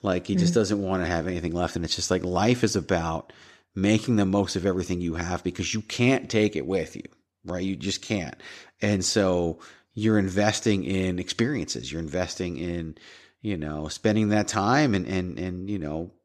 like he mm-hmm. just doesn't want to have anything left and it's just like life is about making the most of everything you have because you can't take it with you right you just can't and so you're investing in experiences you're investing in you know spending that time and and and you know